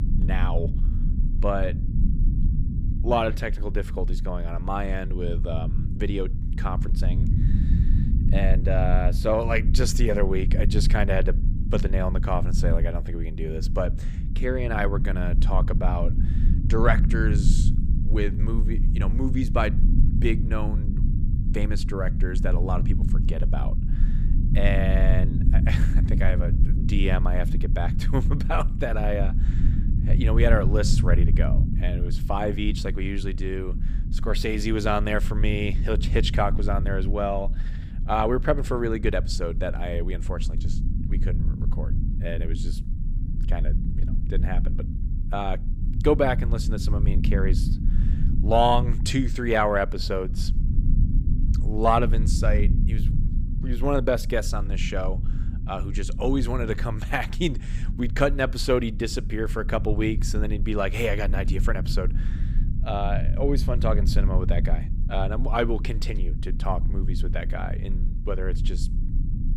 now. But a lot of technical difficulties going on on my end with um, video conferencing. And uh, so, like, just the other week, I just kind of had to. Put the nail in the coffin and say like I don't think we can do this. But Carrie and I were gonna talk about directors with movie, you know, movies by big known, famous directors that a lot of people forget about. And I, I think I have a DM I have to get back to him about that. I, uh, you know, we had our lists ready to go, and it was five each like we usually do. Scorsese was on there for me. Hitch, Hitchcock was on there as well. Uh, we were prepping for a really good episode that I we unfortunately just we couldn't record and it was just kind of you know didn't happen but uh go back and listen to some of me and carrie's long two three hour episodes a lot of insight he was he was one of the best guests on this show uh, who just always wanted to come back he'd, we'd cut an episode he'd disappear for a couple weeks and then he'd be like hey i got an idea for an episode uh always fun talking cinema with that guy uh, and I'm, i will continue to talk movies with that guy and whether it's just